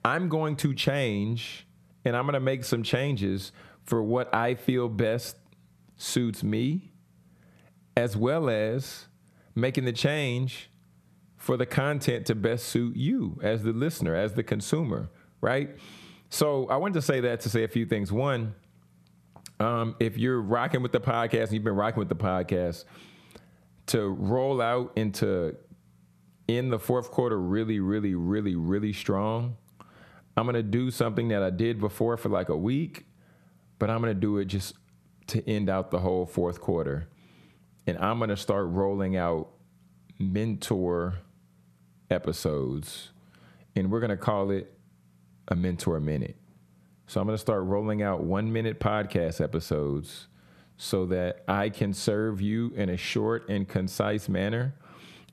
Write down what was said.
I'm going to change and I'm going to make some changes for what I feel best suits me, as well as making the change for the content to best suit you as the listener, as the consumer, right? So I wanted to say that to say a few things. One, um, if you're rocking with the podcast and you've been rocking with the podcast, to roll out into in the fourth quarter really, really, really, really strong, I'm going to do something that I did before for like a week, but I'm going to do it just to end out the whole fourth quarter and I'm going to start rolling out mentor episodes and we're going to call it a mentor minute. So, I'm going to start rolling out one minute podcast episodes so that I can serve you in a short and concise manner,